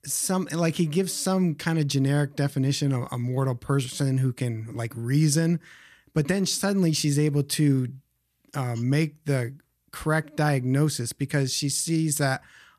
some like he gives some kind of generic definition of a mortal person who can like reason, but then suddenly she's able to uh, make the correct diagnosis because she sees that